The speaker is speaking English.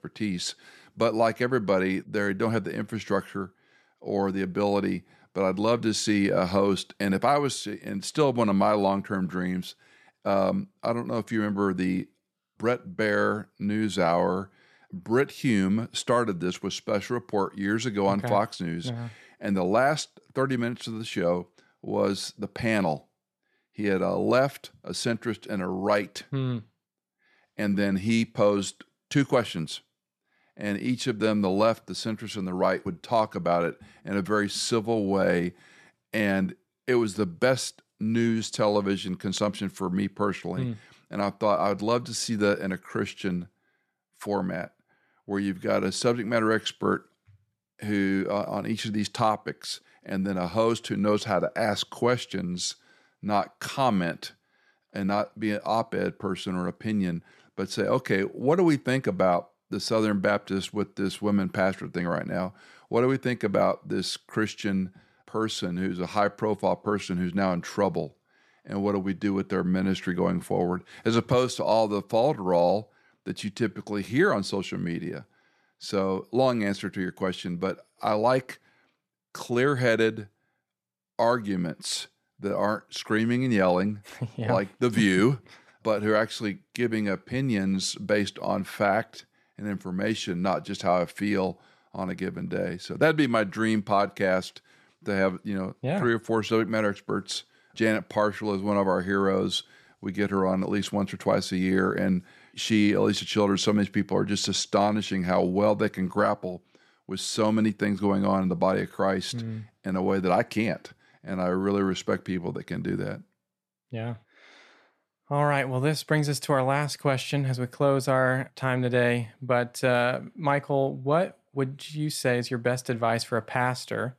but like everybody, they don't have the infrastructure or the ability. But I'd love to see a host. And if I was to, and still one of my long term dreams, um, I don't know if you remember the Brett Bear News Hour. Britt Hume started this with special report years ago on okay. Fox News. Uh-huh. And the last 30 minutes of the show was the panel he had a left a centrist and a right hmm. and then he posed two questions and each of them the left the centrist and the right would talk about it in a very civil way and it was the best news television consumption for me personally hmm. and i thought i would love to see that in a christian format where you've got a subject matter expert who uh, on each of these topics and then a host who knows how to ask questions not comment and not be an op ed person or opinion, but say, okay, what do we think about the Southern Baptist with this women pastor thing right now? What do we think about this Christian person who's a high profile person who's now in trouble? And what do we do with their ministry going forward? As opposed to all the fault all that you typically hear on social media. So, long answer to your question, but I like clear headed arguments. That aren't screaming and yelling yeah. like The View, but who are actually giving opinions based on fact and information, not just how I feel on a given day. So that'd be my dream podcast to have. You know, yeah. three or four subject matter experts. Janet Parshall is one of our heroes. We get her on at least once or twice a year, and she, Alicia Childers, so many people are just astonishing how well they can grapple with so many things going on in the body of Christ mm. in a way that I can't. And I really respect people that can do that. Yeah. All right. Well, this brings us to our last question as we close our time today. But uh, Michael, what would you say is your best advice for a pastor